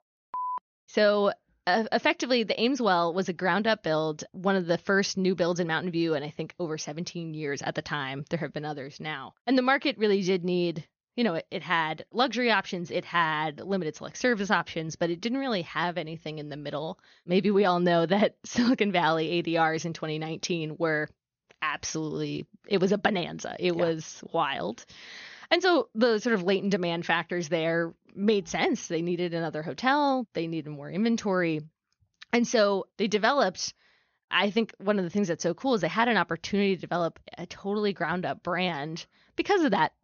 So, uh, effectively, the Ameswell was a ground up build, one of the first new builds in Mountain View, and I think over 17 years at the time. There have been others now. And the market really did need, you know, it, it had luxury options, it had limited select service options, but it didn't really have anything in the middle. Maybe we all know that Silicon Valley ADRs in 2019 were absolutely, it was a bonanza. It yeah. was wild. And so the sort of latent demand factors there made sense. They needed another hotel. They needed more inventory. And so they developed, I think one of the things that's so cool is they had an opportunity to develop a totally ground up brand because of that,